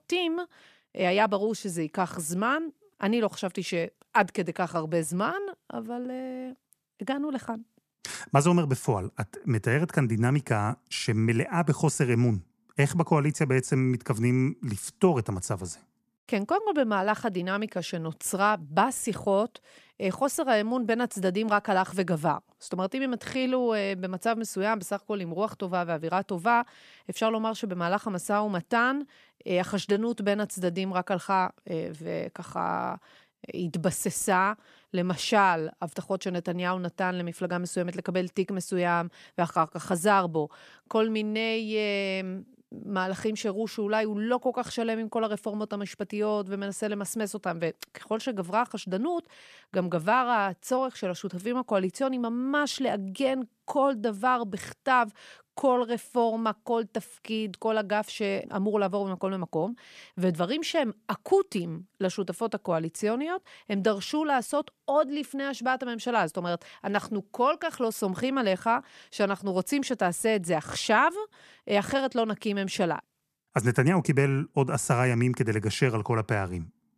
היה ברור שזה ייקח זמן. אני לא חשבתי שעד כדי כך הרבה זמן, אבל uh, הגענו לכאן. מה זה אומר בפועל? את מתארת כאן דינמיקה שמלאה בחוסר אמון. איך בקואליציה בעצם מתכוונים לפתור את המצב הזה? כן, קודם כל, במהלך הדינמיקה שנוצרה בשיחות, חוסר האמון בין הצדדים רק הלך וגבר. זאת אומרת, אם הם התחילו במצב מסוים, בסך הכל עם רוח טובה ואווירה טובה, אפשר לומר שבמהלך המסע ומתן, החשדנות בין הצדדים רק הלכה וככה התבססה. למשל, הבטחות שנתניהו נתן למפלגה מסוימת לקבל תיק מסוים, ואחר כך חזר בו, כל מיני... מהלכים שראו שאולי הוא לא כל כך שלם עם כל הרפורמות המשפטיות ומנסה למסמס אותן, וככל שגברה החשדנות גם גבר הצורך של השותפים הקואליציוניים ממש לעגן כל דבר בכתב, כל רפורמה, כל תפקיד, כל אגף שאמור לעבור ממקום למקום. ודברים שהם אקוטים לשותפות הקואליציוניות, הם דרשו לעשות עוד לפני השבעת הממשלה. זאת אומרת, אנחנו כל כך לא סומכים עליך שאנחנו רוצים שתעשה את זה עכשיו, אחרת לא נקים ממשלה. אז נתניהו קיבל עוד עשרה ימים כדי לגשר על כל הפערים.